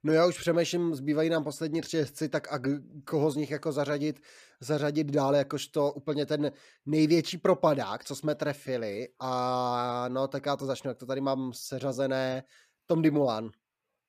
No já už přemýšlím, zbývají nám poslední tři chci, tak a k- koho z nich jako zařadit, zařadit dále. Jakož to úplně ten největší propadák, co jsme trefili a no, tak já to začnu, tak to tady mám seřazené Tom Dimulan.